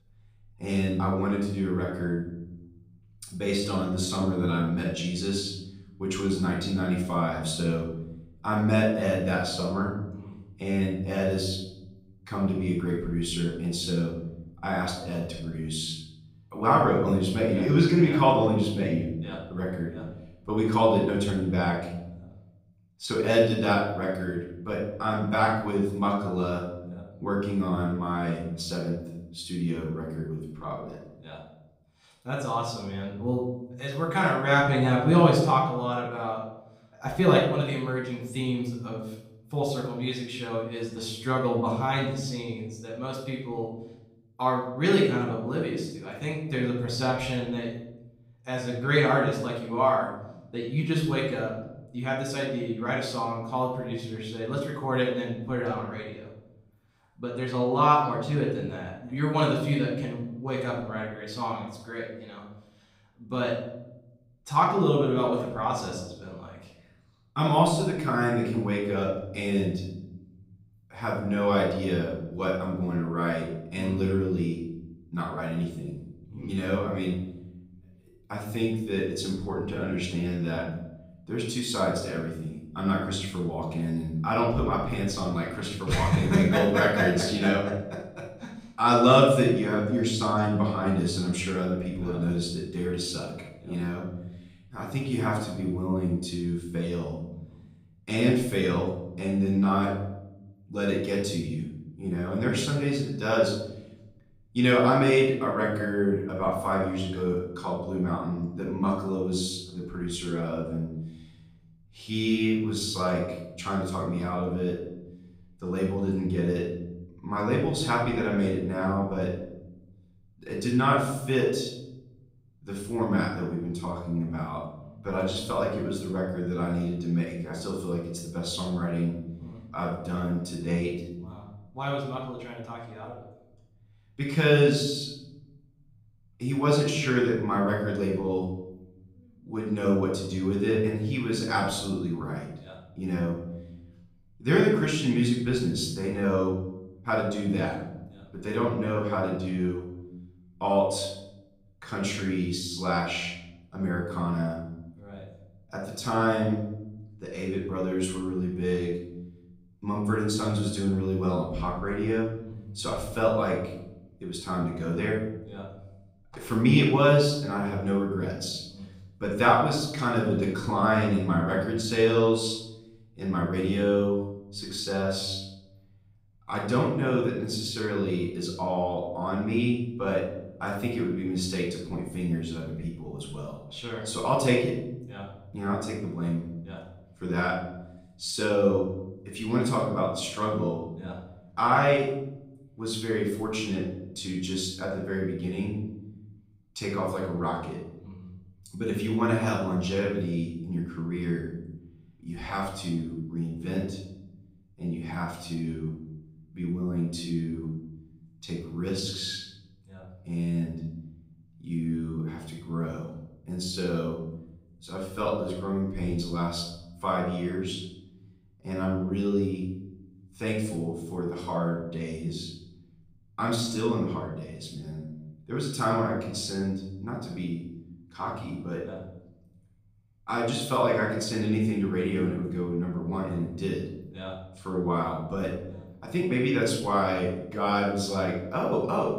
and I wanted to do a record based on the summer that I met Jesus, which was nineteen ninety five. So, I met Ed that summer, mm. and Ed has come to be a great producer. And so, I asked Ed to produce. Well, I wrote "Only Just Met You." Yeah. It was going to be yeah. called "Only Just Met You," yeah, the record. Yeah. But we called it "No Turning Back." So Ed did that record, but I'm back with Mukula yeah. working on my 7th studio record with Provident. Yeah. That's awesome, man. Well, as we're kind of wrapping up, we always talk a lot about I feel like one of the emerging themes of Full Circle Music show is the struggle behind the scenes that most people are really kind of oblivious to. I think there's a perception that as a great artist like you are, that you just wake up you have this idea, you write a song, call the producer, say, let's record it, and then put it out on radio. But there's a lot more to it than that. You're one of the few that can wake up and write a great song. It's great, you know? But talk a little bit about what the process has been like. I'm also the kind that can wake up and have no idea what I'm going to write and mm. literally not write anything, mm. you know? I mean, I think that it's important to understand that there's two sides to everything. I'm not Christopher Walken and I don't put my pants on like Christopher Walken and make gold records. You know, I love that you have your sign behind us and I'm sure other people yeah. have noticed it dare to suck. Yeah. You know, I think you have to be willing to fail hmm. and fail and then not let it get to you, you know, and there are some days that it does, you know, I made a record about five years ago called blue mountain that Muckla was the producer of and, he was like trying to talk me out of it. The label didn't get it. My label's happy that I made it now, but it did not fit the format that we've been talking about. Mm. But I just felt like it was the record that I needed to make. I still feel like it's the best songwriting mm. I've done to date. Wow. Why was Muckle trying to talk you out of it? Because he wasn't sure that my record label. Would know what to do with it, and he was absolutely right. Yeah, you know, they're in the Christian music business; they know how to do that, yeah. but they don't know how to do alt country slash Americana. Right. At the time, the Avett Brothers were really big. Mumford and Sons was doing really well on pop radio, mm-hmm. so I felt like it was time to go there. Yeah, for me, it was, and I have no regrets. Mm but that was kind of a decline in my record sales in my radio success i don't know that necessarily is all on me but i think it would be a mistake to point fingers at other people as well sure so i'll take it yeah you know, i'll take the blame yeah. for that so if you want to talk about struggle yeah i was very fortunate to just at the very beginning take off like a rocket mm-hmm. But if you want to have longevity in your career, you have to reinvent and you have to be willing to take risks yeah. and you have to grow. And so, so I've felt those growing pains the last five years and I'm really thankful for the hard days. I'm still in the hard days, man. There was a time where I could send not to be. Cocky, but yeah. Yeah. I just felt like I could send anything to radio and it would go number one, and it did. Yeah, for a while. But yeah. I think maybe that's why God was like, "Oh, oh,